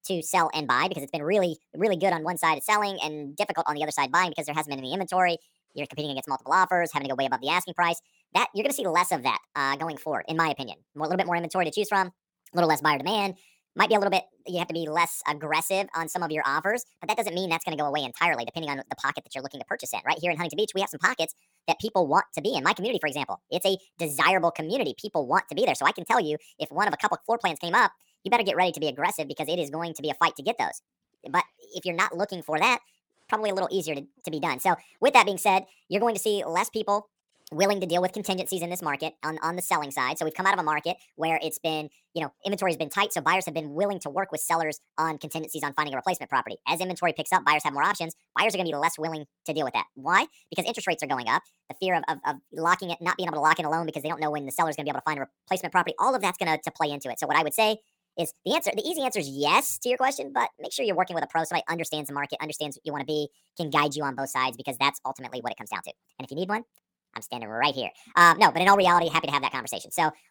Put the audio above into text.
to sell and buy because it's been really really good on one side of selling and difficult on the other side buying because there hasn't been any inventory you're competing against multiple offers having to go way above the asking price that you're going to see less of that uh going forward in my opinion more a little bit more inventory to choose from a little less buyer demand might be a little bit you have to be less aggressive on some of your offers but that doesn't mean that's going to go away entirely depending on the pocket that you're looking to purchase in right here in Huntington Beach we have some pockets that people want to be in my community for example it's a desirable community people want to be there so i can tell you if one of a couple floor plans came up you better get ready to be aggressive because it is going to be a fight to get those but if you're not looking for that probably a little easier to to be done. So with that being said, you're going to see less people willing to deal with contingencies in this market on on the selling side. So we've come out of a market where it's been, you know, inventory has been tight, so buyers have been willing to work with sellers on contingencies on finding a replacement property. As inventory picks up, buyers have more options, buyers are going to be less willing to deal with that. Why? Because interest rates are going up the fear of, of of locking it not being able to lock in a loan because they don't know when the seller is going to be able to find a replacement property all of that's gonna to, to play into it so what I would say is the answer the easy answer is yes to your question but make sure you're working with a pro somebody understands the market understands what you want to be can guide you on both sides because that's ultimately what it comes down to and if you need one I'm standing right here um no but in all reality happy to have that conversation so,